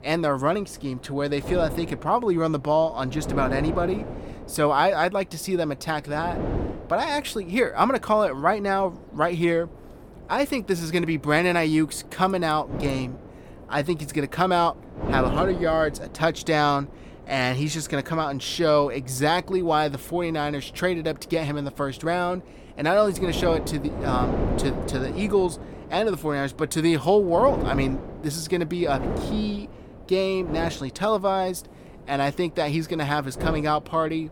and their running scheme to where they feel that they could probably run the ball on just about anybody. So I- I'd like to see them attack that. But I actually, here, I'm going to call it right now, right here. I think this is going to be Brandon Ayuk's coming out game. I think he's going to come out, have 100 yards, a touchdown, and he's just going to come out and show exactly why the 49ers traded up to get him in the first round. And not only is he going to show it to the um, to to the Eagles and to the 49ers, but to the whole world. I mean, this is going to be a key game nationally televised, and I think that he's going to have his coming out party,